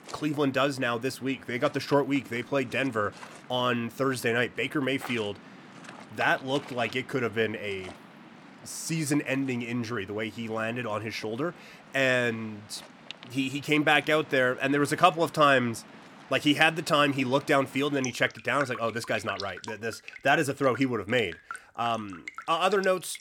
Cleveland does now this week. They got the short week. They played Denver on Thursday night. Baker Mayfield that looked like it could have been a season-ending injury the way he landed on his shoulder and he, he came back out there and there was a couple of times like he had the time he looked downfield and then he checked it down. It's like, "Oh, this guy's not right." This that is a throw he would have made. Um, other notes